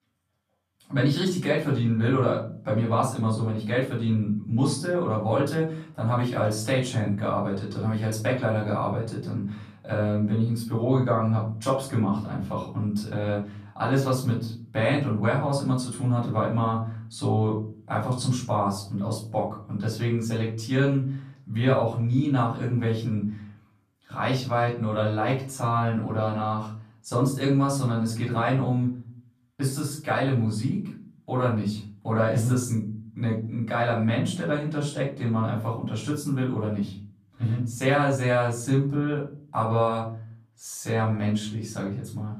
wenn ich richtig Geld verdienen will, oder bei mir war es immer so, wenn ich Geld verdienen musste oder wollte, dann habe ich als Stagehand gearbeitet, dann habe ich als Backliner gearbeitet, dann äh, bin ich ins Büro gegangen, habe Jobs gemacht einfach. Und äh, alles, was mit Band und Warehouse immer zu tun hatte, war immer so. Einfach zum Spaß und aus Bock. Und deswegen selektieren wir auch nie nach irgendwelchen Reichweiten oder Like-Zahlen oder nach sonst irgendwas, sondern es geht rein um, ist es geile Musik oder nicht? Oder ist es mhm. ein, ein geiler Mensch, der dahinter steckt, den man einfach unterstützen will oder nicht? Mhm. Sehr, sehr simpel, aber sehr menschlich, sage ich jetzt mal.